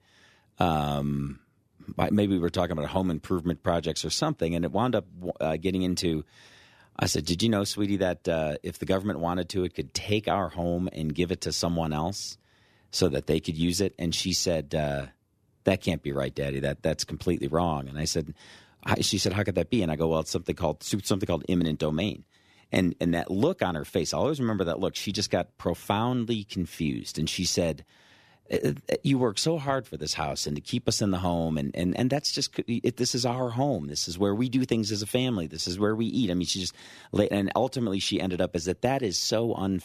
Um, maybe we were talking about a home improvement projects or something and it wound up uh, getting into i said did you know sweetie that uh, if the government wanted to it could take our home and give it to someone else so that they could use it and she said uh, that can't be right daddy that that's completely wrong and i said I, she said how could that be and i go well it's something called something called imminent domain and and that look on her face i always remember that look she just got profoundly confused and she said you work so hard for this house and to keep us in the home and, and, and that's just this is our home this is where we do things as a family this is where we eat i mean she just and ultimately she ended up is that that is so